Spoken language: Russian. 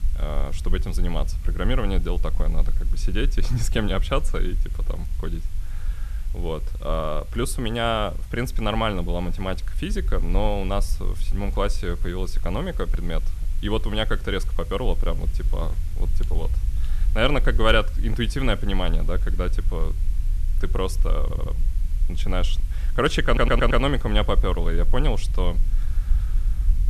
чтобы этим заниматься. Программирование — дело такое, надо как бы сидеть и ни с кем не общаться и типа там кодить. Вот. Плюс у меня, в принципе, нормально была математика физика, но у нас в седьмом классе появилась экономика, предмет. И вот у меня как-то резко поперло, прям вот типа, вот типа вот. Наверное, как говорят, интуитивное понимание, да, когда типа ты просто начинаешь... Короче, экономика у меня поперла, и я понял, что...